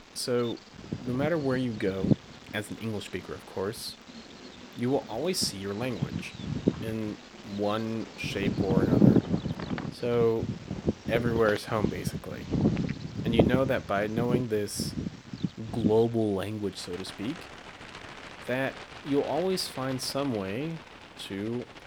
So, no matter where you go, as an English speaker, of course, you will always see your language in one shape or another. So, everywhere is home, basically. And you know that by knowing this global language, so to speak, that you'll always find some way to